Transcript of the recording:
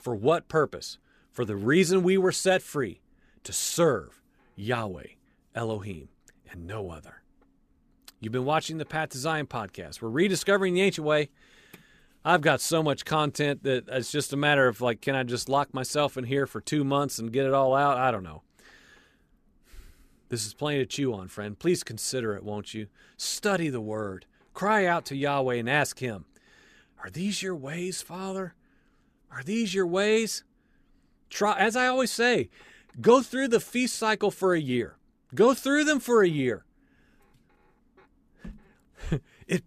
for what purpose? For the reason we were set free to serve Yahweh Elohim and no other. You've been watching the Path to Zion podcast, we're rediscovering the ancient way. I've got so much content that it's just a matter of like can I just lock myself in here for 2 months and get it all out? I don't know. This is plenty to chew on, friend. Please consider it, won't you? Study the word. Cry out to Yahweh and ask him. Are these your ways, Father? Are these your ways? Try As I always say, go through the feast cycle for a year. Go through them for a year. It